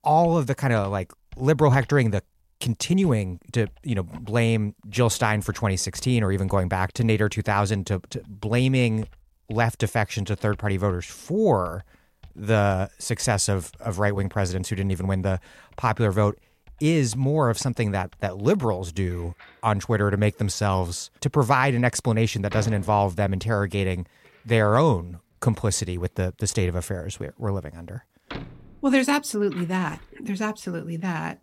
all of the kind of like liberal hectoring, the continuing to you know blame Jill Stein for 2016, or even going back to Nader 2000, to, to blaming left defection to third party voters for the success of of right wing presidents who didn't even win the popular vote, is more of something that that liberals do. On Twitter to make themselves to provide an explanation that doesn't involve them interrogating their own complicity with the the state of affairs we're, we're living under. Well, there's absolutely that. There's absolutely that.